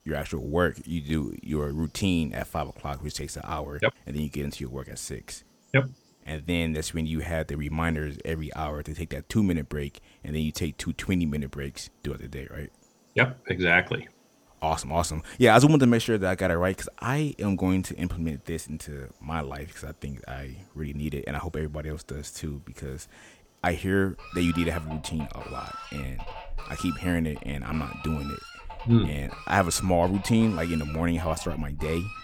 your actual work, you do your routine at five o'clock, which takes an hour yep. and then you get into your work at six. Yep. And then that's when you have the reminders every hour to take that two minute break. And then you take two 20 minute breaks throughout the day, right? Yep, exactly. Awesome, awesome. Yeah, I just wanted to make sure that I got it right because I am going to implement this into my life because I think I really need it. And I hope everybody else does too, because I hear that you need to have a routine a lot. And I keep hearing it and I'm not doing it. Hmm. And I have a small routine, like in the morning, how I start my day,